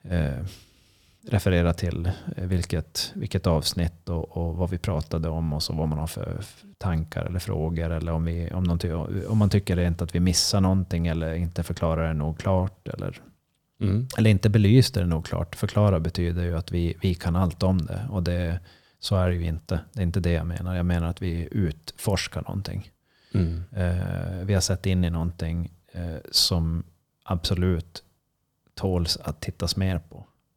referera till vilket, vilket avsnitt och, och vad vi pratade om och så vad man har för tankar eller frågor. Eller om vi, om, någon, om man tycker det inte att vi missar någonting eller inte förklarar det nog klart. Eller, Mm. Eller inte belyst det är det nog klart. Förklara betyder ju att vi, vi kan allt om det. Och det så är det ju inte. Det är inte det jag menar. Jag menar att vi utforskar någonting. Mm. Vi har sett in i någonting som absolut tåls att tittas mer på.